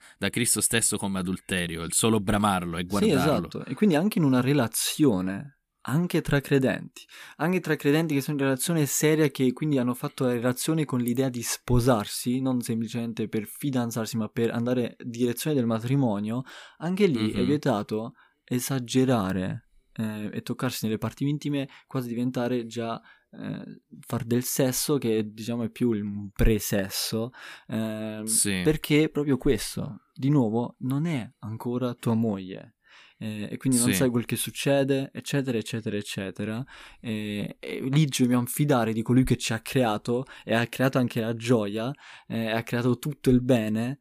da Cristo stesso come adulterio. Il solo bramarlo è guardarlo. Sì, esatto, e quindi anche in una relazione. Anche tra credenti, anche tra credenti che sono in relazione seria Che quindi hanno fatto la relazione con l'idea di sposarsi Non semplicemente per fidanzarsi ma per andare in direzione del matrimonio Anche lì mm-hmm. è vietato esagerare eh, e toccarsi nelle parti intime Quasi diventare già, eh, far del sesso che diciamo è più il pre-sesso eh, sì. Perché proprio questo, di nuovo, non è ancora tua moglie eh, e quindi non sì. sai quel che succede eccetera eccetera eccetera eh, e lì dobbiamo fidare di colui che ci ha creato e ha creato anche la gioia eh, e ha creato tutto il bene